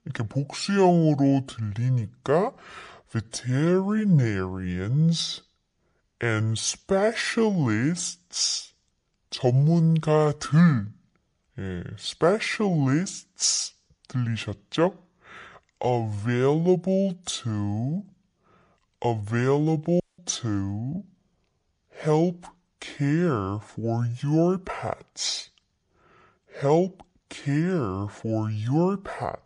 복수형으로 들리니까 veterinarians and specialists 전문가들, 예, specialists 들리셨죠? available to, available to help care for your pets. Help care for your